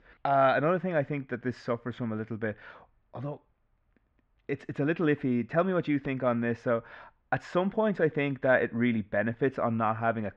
Uh, another thing I think that this suffers from a little bit, although it's it's a little iffy. Tell me what you think on this. So at some points, I think that it really benefits on not having a